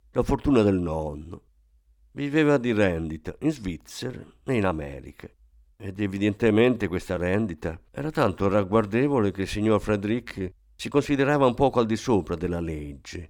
la fortuna del nonno. Viveva di rendita in Svizzera e in America. Ed evidentemente questa rendita era tanto ragguardevole che il signor Frederick. Si considerava un poco al di sopra della legge